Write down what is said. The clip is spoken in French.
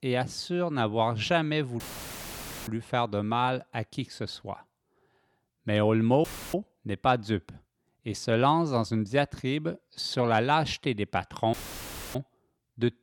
et assure n'avoir jamais voulu faire de mal à qui que ce soit. Mais Olmo n'est pas dupe et se lance dans une diatribe sur la lâcheté des patrons, de